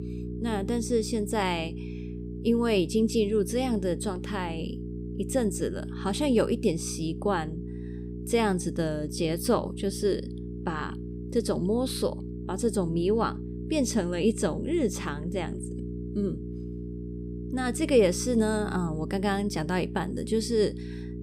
。那但是现在，因为已经进入这样的状态。一阵子了，好像有一点习惯这样子的节奏，就是把这种摸索、把这种迷惘变成了一种日常，这样子。嗯，那这个也是呢，啊、嗯，我刚刚讲到一半的，就是